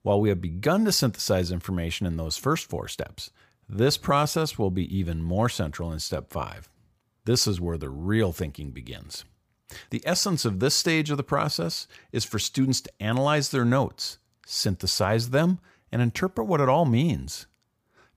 While we have begun to synthesize information in those first four steps, this process will be even more central in step five. This is where the real thinking begins. The essence of this stage of the process is for students to analyze their notes, synthesize them, and interpret what it all means.